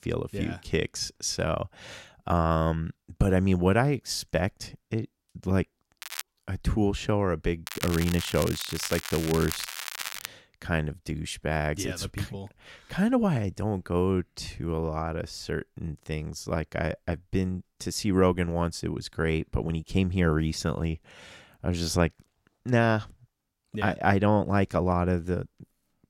feel a few yeah. kicks so um but i mean what i expect it like a tool show or a big arena show is just like the worst kind of douchebags. Yeah, it's the people. Kind of why I don't go to a lot of certain things. Like I, I've been to see Rogan once. It was great, but when he came here recently, I was just like, Nah, yeah. I, I don't like a lot of the